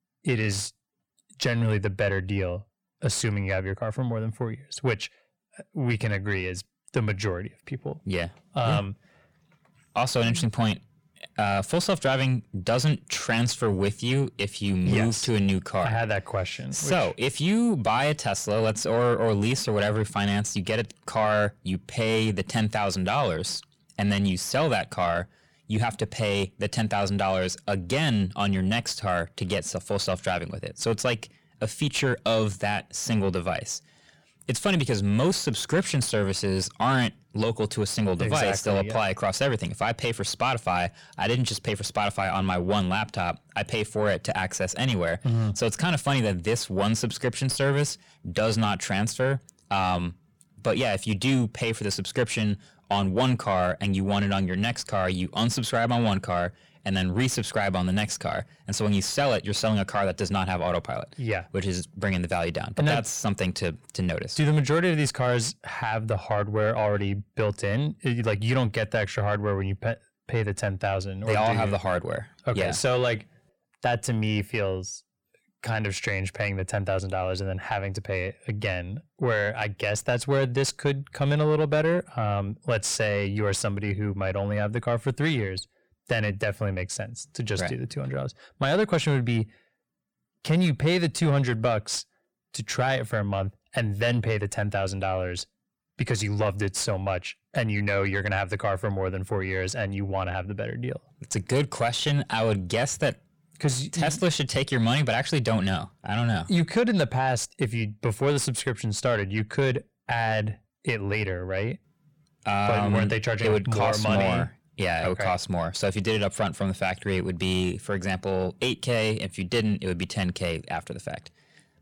it is generally the better deal assuming you have your car for more than 4 years, which we can agree is the majority of people. Yeah. Um yeah. also an interesting point uh full self-driving doesn't transfer with you if you move yes. to a new car i had that question which... so if you buy a tesla let's or, or lease or whatever finance you get a car you pay the $10000 and then you sell that car you have to pay the $10000 again on your next car to get full self-driving with it so it's like a feature of that single device it's funny because most subscription services aren't local to a single device. Exactly, They'll apply yeah. across everything. If I pay for Spotify, I didn't just pay for Spotify on my one laptop. I pay for it to access anywhere. Mm-hmm. So it's kind of funny that this one subscription service does not transfer. Um, but yeah, if you do pay for the subscription on one car and you want it on your next car, you unsubscribe on one car. And then resubscribe on the next car, and so when you sell it, you're selling a car that does not have autopilot, yeah. which is bringing the value down. But and that's I, something to to notice. Do the majority of these cars have the hardware already built in? Like you don't get the extra hardware when you pay the ten thousand? They all have you? the hardware. Okay, yeah. so like that to me feels kind of strange. Paying the ten thousand dollars and then having to pay it again. Where I guess that's where this could come in a little better. Um, let's say you are somebody who might only have the car for three years. Then it definitely makes sense to just do the two hundred dollars. My other question would be, can you pay the two hundred bucks to try it for a month and then pay the ten thousand dollars because you loved it so much and you know you're gonna have the car for more than four years and you want to have the better deal? It's a good question. I would guess that because Tesla should take your money, but actually, don't know. I don't know. You could in the past, if you before the subscription started, you could add it later, right? Um, But weren't they charging? It would cost more. Yeah, it okay. would cost more. So if you did it up front from the factory, it would be, for example, 8k. If you didn't, it would be 10k after the fact.